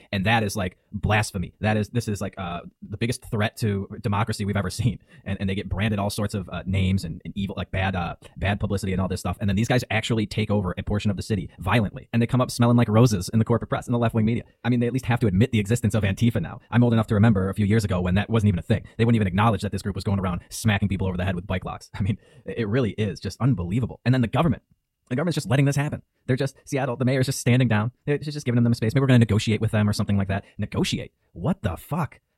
And that is like blasphemy. That is this is like uh the biggest threat to democracy we've ever seen. And, and they get branded all sorts of uh, names and, and evil like bad uh, bad publicity and all this stuff and then these guys actually take over a portion of the city violently and they come up smelling like roses in the corporate press and the left wing media. I mean they at least have to admit the existence of Antifa now. I'm old enough to remember a few years ago when that wasn't even a thing. They wouldn't even acknowledge that this group was going around smacking people over the head with bike locks. I mean, it really is just unbelievable. And then the government, the government's just letting this happen. They're just Seattle. The mayor is just standing down. She's just giving them them a space. Maybe we're gonna negotiate with them or something like that. Negotiate? What the fuck?